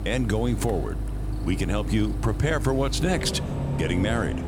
and going forward. We can help you prepare for what's next getting married,